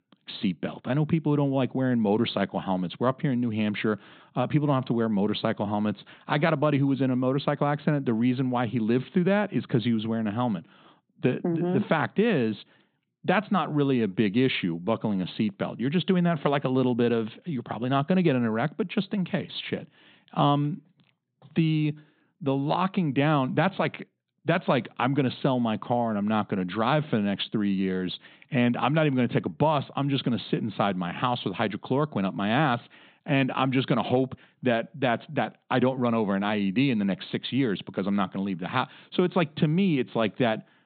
seatbelt. I know people who don't like wearing motorcycle helmets. We're up here in New Hampshire. Uh, people don't have to wear motorcycle helmets. I got a buddy who was in a motorcycle accident. The reason why he lived through that is because he was wearing a helmet. The, mm-hmm. the, the fact is, that's not really a big issue buckling a seatbelt you're just doing that for like a little bit of you're probably not going to get an a wreck but just in case shit um, the the locking down that's like that's like i'm going to sell my car and i'm not going to drive for the next three years and i'm not even going to take a bus i'm just going to sit inside my house with hydrochloric went up my ass and i'm just going to hope that that's that i don't run over an ied in the next six years because i'm not going to leave the house so it's like to me it's like that